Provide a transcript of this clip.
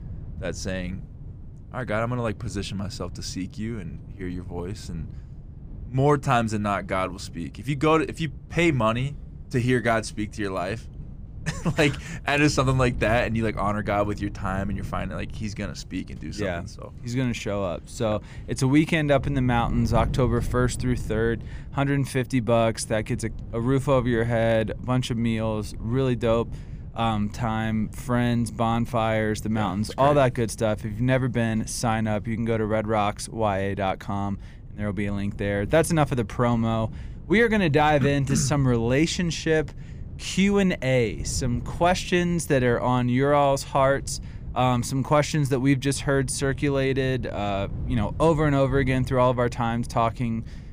that's saying all right God I'm gonna like position myself to seek you and hear your voice and more times than not God will speak if you go to if you pay money to hear God speak to your life, like add it's something like that, and you like honor God with your time, and you're finding like He's gonna speak and do something. Yeah, so He's gonna show up. So it's a weekend up in the mountains, October first through third, 150 bucks. That gets a, a roof over your head, a bunch of meals, really dope um, time, friends, bonfires, the mountains, yeah, all that good stuff. If you've never been, sign up. You can go to redrocksya.com and there will be a link there. That's enough of the promo. We are gonna dive into some relationship q&a some questions that are on your alls hearts um, some questions that we've just heard circulated uh, you know over and over again through all of our times talking